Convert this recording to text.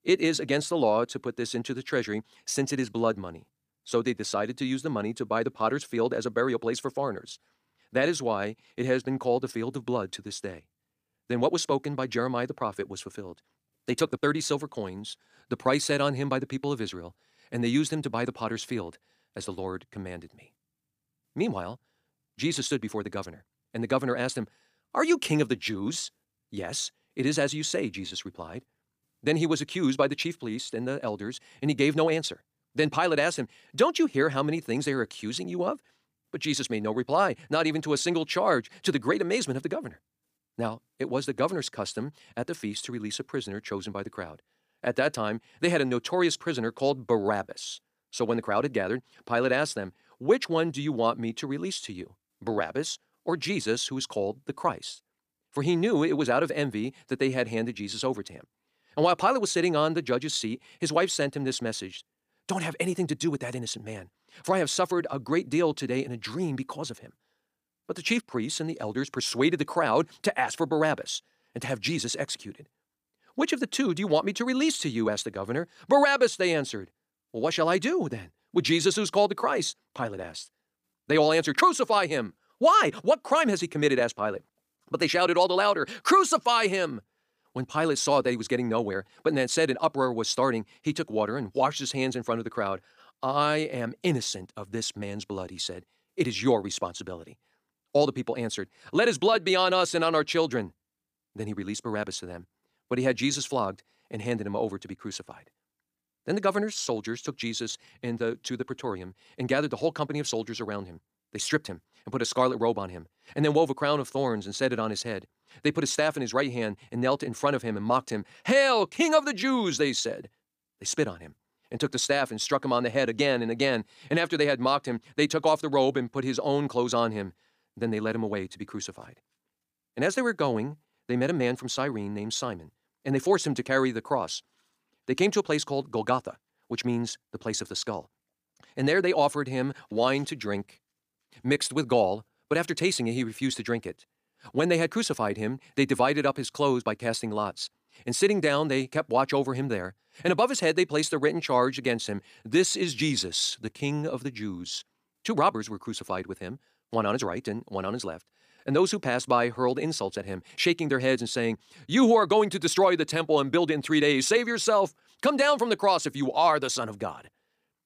It is against the law to put this into the treasury since it is blood money. So they decided to use the money to buy the potter's field as a burial place for foreigners. That is why it has been called the field of blood to this day. Then, what was spoken by Jeremiah the prophet was fulfilled. They took the thirty silver coins, the price set on him by the people of Israel, and they used them to buy the potter's field, as the Lord commanded me. Meanwhile, Jesus stood before the governor, and the governor asked him, Are you king of the Jews? Yes, it is as you say, Jesus replied. Then he was accused by the chief priests and the elders, and he gave no answer. Then Pilate asked him, Don't you hear how many things they are accusing you of? But Jesus made no reply, not even to a single charge, to the great amazement of the governor. Now, it was the governor's custom at the feast to release a prisoner chosen by the crowd. At that time, they had a notorious prisoner called Barabbas. So when the crowd had gathered, Pilate asked them, Which one do you want me to release to you, Barabbas or Jesus, who is called the Christ? For he knew it was out of envy that they had handed Jesus over to him. And while Pilate was sitting on the judge's seat, his wife sent him this message Don't have anything to do with that innocent man, for I have suffered a great deal today in a dream because of him. But the chief priests and the elders persuaded the crowd to ask for Barabbas and to have Jesus executed. Which of the two do you want me to release to you? asked the governor. Barabbas, they answered. Well, what shall I do then with Jesus who's called the Christ? Pilate asked. They all answered, Crucify him! Why? What crime has he committed? asked Pilate. But they shouted all the louder, Crucify him! When Pilate saw that he was getting nowhere, but that said an uproar was starting, he took water and washed his hands in front of the crowd. I am innocent of this man's blood, he said. It is your responsibility. All the people answered, Let his blood be on us and on our children. Then he released Barabbas to them, but he had Jesus flogged and handed him over to be crucified. Then the governor's soldiers took Jesus the, to the praetorium and gathered the whole company of soldiers around him. They stripped him and put a scarlet robe on him, and then wove a crown of thorns and set it on his head. They put a staff in his right hand and knelt in front of him and mocked him. Hail, King of the Jews, they said. They spit on him and took the staff and struck him on the head again and again and after they had mocked him they took off the robe and put his own clothes on him then they led him away to be crucified and as they were going they met a man from Cyrene named Simon and they forced him to carry the cross they came to a place called Golgotha which means the place of the skull and there they offered him wine to drink mixed with gall but after tasting it he refused to drink it when they had crucified him they divided up his clothes by casting lots and sitting down they kept watch over him there and above his head they placed the written charge against him this is jesus the king of the jews two robbers were crucified with him one on his right and one on his left and those who passed by hurled insults at him, shaking their heads and saying, You who are going to destroy the temple and build it in three days, save yourself! Come down from the cross if you are the Son of God.